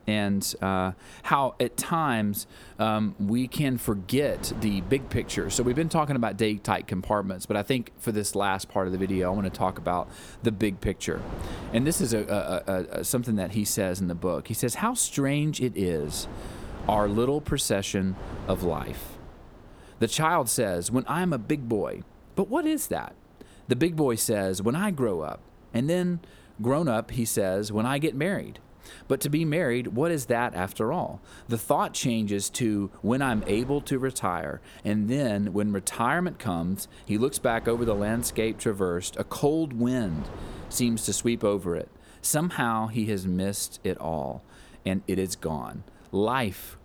and uh, how at times um, we can forget the big picture so we've been talking about day tight compartments but i think for this last part of the video i want to talk about the big picture and this is a, a, a, a something that he says in the book he says how strange it is our little procession of life the child says when i am a big boy but what is that the big boy says, When I grow up. And then, grown up, he says, When I get married. But to be married, what is that after all? The thought changes to When I'm able to retire. And then, when retirement comes, he looks back over the landscape traversed. A cold wind seems to sweep over it. Somehow he has missed it all, and it is gone. Life,